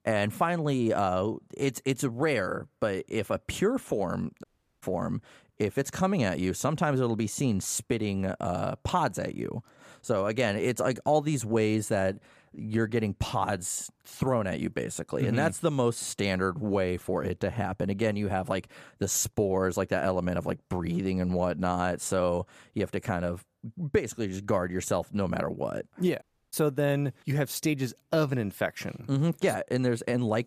And finally, uh, it's, it's rare, but if a pure form, form, if it's coming at you, sometimes it'll be seen spitting uh, pods at you. So again, it's like all these ways that you're getting pods thrown at you, basically, mm-hmm. and that's the most standard way for it to happen. Again, you have like the spores, like that element of like breathing and whatnot, so you have to kind of basically just guard yourself no matter what. Yeah, so then you have stages of an infection, mm-hmm. yeah, and there's and